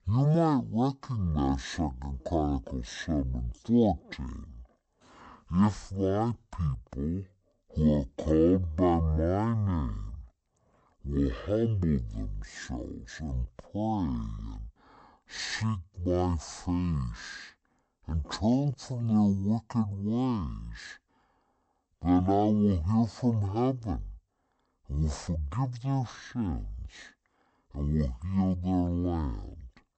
you might recognize Second Chronicles seven fourteen. If my people, who are called by my name, will humble themselves and pray and seek my face and turn from their wicked ways, then I will hear from heaven and will forgive their sins and will heal their land.